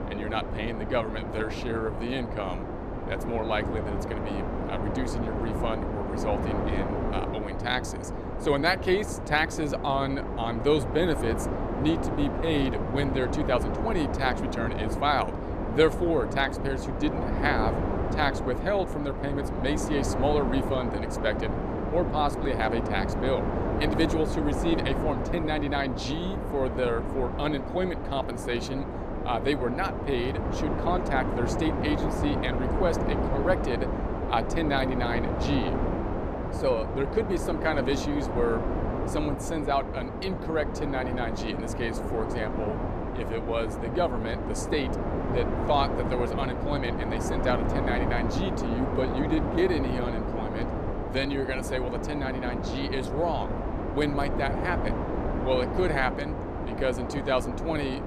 and you're not paying the government their share of the income, that's more likely that it's going to be uh, reducing your refund or resulting in uh, owing taxes. So, in that case, taxes on, on those benefits need to be paid when their 2020 tax return is filed. Therefore, taxpayers who didn't have tax withheld from their payments may see a smaller refund than expected or possibly have a tax bill individuals who receive a form 1099g for their for unemployment compensation uh, they were not paid should contact their state agency and request a corrected uh, 1099g so there could be some kind of issues where someone sends out an incorrect 1099g in this case for example if it was the government the state that thought that there was unemployment and they sent out a 1099g to you but you didn't get any unemployment then you're going to say, well, the 1099-G is wrong. When might that happen? Well, it could happen because in 2020,